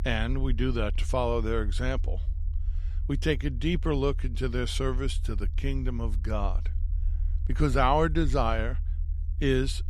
and we do that to follow their example we take a deeper look into their service to the kingdom of god because our desire is